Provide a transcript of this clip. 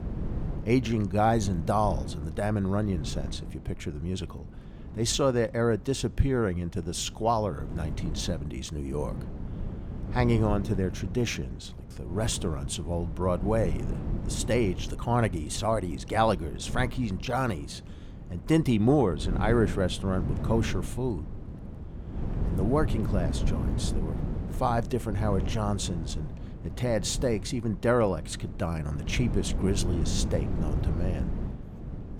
Aging guys and dolls in the Damon Runyon sense, if you picture the musical, they saw their era disappearing into the squalor of 1970s New York, hanging on to their traditions like the restaurants of old Broadway, the, the stage, the Carnegie, Sardis, Gallagher's, Frankie's, and Johnny's, and Dinty Moore's, an Irish restaurant with kosher food. And the working class joints, there were Five different Howard Johnsons and at Tad Steaks even derelicts could dine on the cheapest grisliest steak known to man.